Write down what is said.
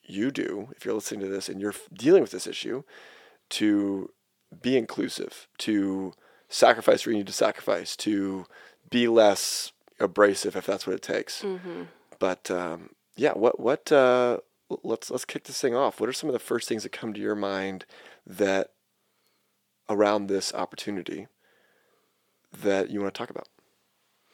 you do if you're listening to this and you're f- dealing with this issue to be inclusive to sacrifice where you need to sacrifice to be less abrasive if that's what it takes mm-hmm. but um, yeah what what? Uh, let's, let's kick this thing off what are some of the first things that come to your mind that around this opportunity that you want to talk about